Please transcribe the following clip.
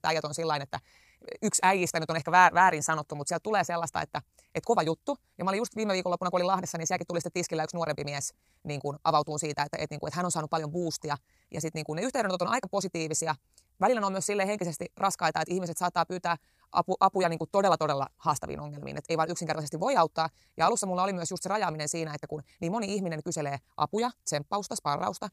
ajat on sillain, että yksi äijistä nyt on ehkä väärin sanottu, mutta sieltä tulee sellaista, että, että, kova juttu. Ja mä olin just viime viikonloppuna, kun olin Lahdessa, niin sielläkin tuli sitten tiskillä yksi nuorempi mies niin kuin avautuun siitä, että, että, että, että, hän on saanut paljon boostia. Ja sitten niin ne yhteydenotot on aika positiivisia. Välillä ne on myös sille henkisesti raskaita, että ihmiset saattaa pyytää apu, apuja niin todella, todella haastaviin ongelmiin. Että ei vain yksinkertaisesti voi auttaa. Ja alussa mulla oli myös just se rajaaminen siinä, että kun niin moni ihminen kyselee apuja, tsemppausta, sparrausta,